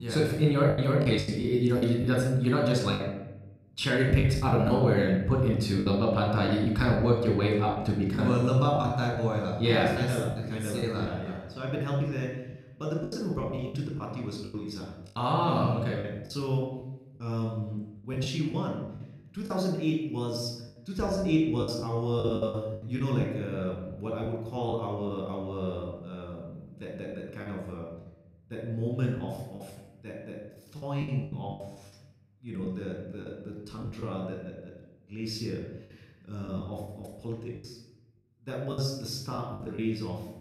Yeah. So if in your in your case, you, you know, it, it doesn't you're not just like cherry picked out of nowhere and put into Lembah Pantai. You, you kind of worked your way up to be kind you of a Lembah Pantai boy uh, la. Yeah, yeah, yeah kind of yeah, uh, yeah. So I've been helping there, but the person who brought me into the party was Durul Iza. Ah, mm-hmm. okay, right. So, um, when she won, two thousand eight was. 2008 was our you know like um, what i would call our our um, that, that, that kind of uh, that moment of of that that thawing of you know the the the tundra that that, that glacier uh, of of politics that was the start of the rays of